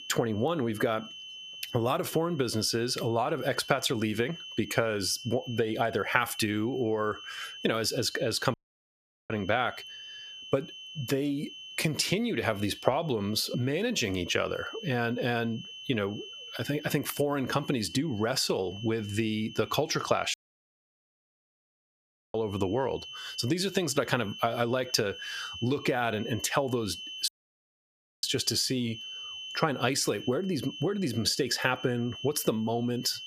we've got a lot of foreign businesses. A lot of expats are leaving because they either have to, or you know, as as, as companies cutting back, but they continue to have these problems managing each other, and and you know. I think, I think foreign companies do wrestle with the, the culture clash all over the world so these are things that i kind of i, I like to look at and, and tell those just to see try and isolate where do these where do these mistakes happen what's the moment